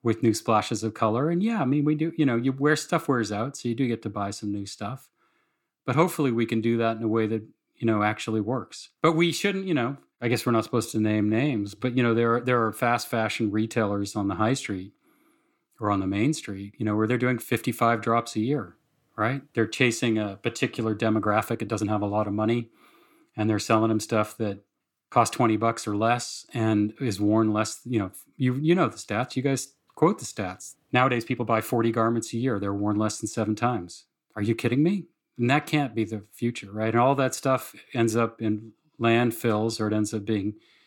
with new splashes of color and yeah i mean we do you know you where stuff wears out so you do get to buy some new stuff but hopefully we can do that in a way that you know actually works but we shouldn't you know i guess we're not supposed to name names but you know there are there are fast fashion retailers on the high street or on the main street you know where they're doing 55 drops a year Right, they're chasing a particular demographic. It doesn't have a lot of money, and they're selling them stuff that costs twenty bucks or less and is worn less. You know, you you know the stats. You guys quote the stats. Nowadays, people buy forty garments a year. They're worn less than seven times. Are you kidding me? And that can't be the future, right? And all that stuff ends up in landfills, or it ends up being